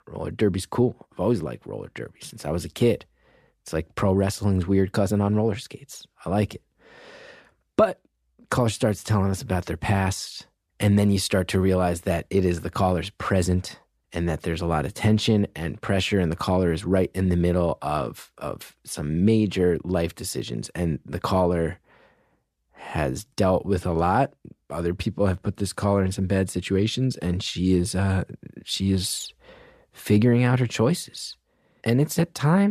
Roller derby's cool. I've always liked roller derby since I was a kid. It's like pro wrestling's weird cousin on roller skates. I like it. But caller starts telling us about their past, and then you start to realize that it is the caller's present. And that there's a lot of tension and pressure and the caller is right in the middle of, of some major life decisions. And the caller has dealt with a lot. Other people have put this caller in some bad situations and she is uh, she is figuring out her choices. And it's at